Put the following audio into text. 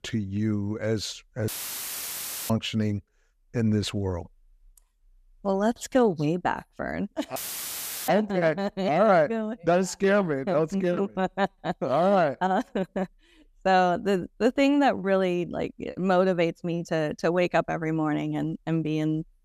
to you as as functioning in this world? Well, let's go way back, Vern. uh, uh, okay. All right. Don't scare me. Don't scare me. All right. Uh, so the the thing that really like motivates me to, to wake up every morning and, and be in